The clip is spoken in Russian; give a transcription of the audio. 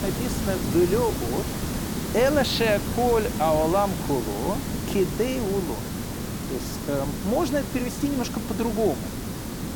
написано, то есть э, можно это перевести немножко по-другому.